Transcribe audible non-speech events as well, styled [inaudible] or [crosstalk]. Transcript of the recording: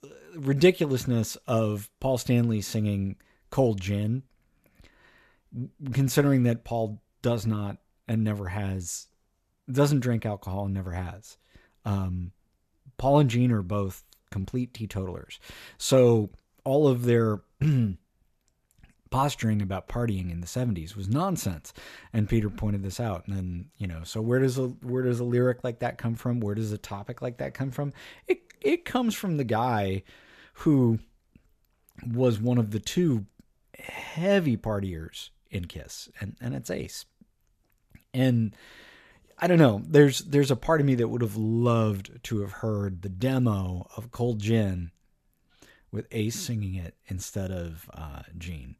ridiculousness of paul stanley singing cold gin considering that paul does not and never has doesn't drink alcohol and never has um Paul and Gene are both complete teetotalers. So all of their [clears throat] posturing about partying in the 70s was nonsense. And Peter pointed this out. And then, you know, so where does a where does a lyric like that come from? Where does a topic like that come from? It it comes from the guy who was one of the two heavy partiers in KISS. And, and it's Ace. And I don't know. There's there's a part of me that would have loved to have heard the demo of Cold Gin with Ace singing it instead of uh Gene.